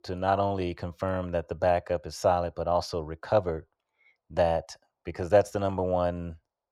to not only confirm that the backup is solid, but also recover that, because that's the number